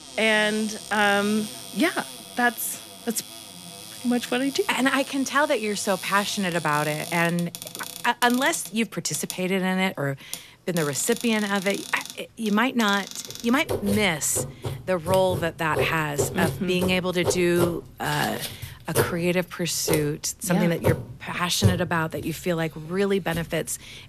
and um yeah that's that's pretty much what i do and i can tell that you're so passionate about it and unless you've participated in it or been the recipient of it you might not you might miss the role that that has of mm-hmm. being able to do uh, a creative pursuit something yeah. that you're passionate about that you feel like really benefits